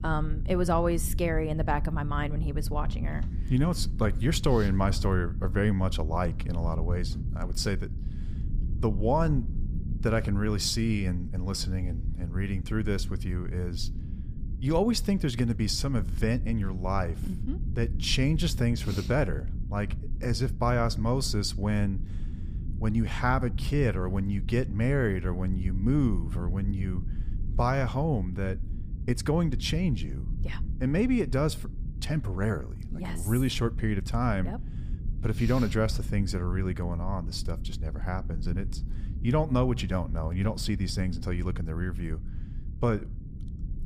Um, it was always scary in the back of my mind when he was watching her. You know, it's like your story and my story are very much alike in a lot of ways. I would say that the one that I can really see in, in listening and listening and reading through this with you is you always think there's going to be some event in your life mm-hmm. that changes things for the better. Like as if by osmosis, when, when you have a kid or when you get married or when you move or when you buy a home that it's going to change you Yeah, and maybe it does for temporarily, like yes. a really short period of time. Yep. But if you don't address the things that are really going on, this stuff just never happens. And it's, you don't know what you don't know, and you don't see these things until you look in the rear view. But